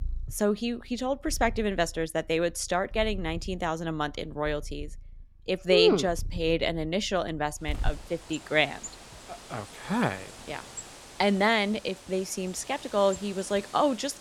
so he he told prospective investors that they would start getting 19,000 a month in royalties if they Ooh. just paid an initial investment of 50 grand. Okay. Yeah. And then if they seemed skeptical, he was like, "Oh, just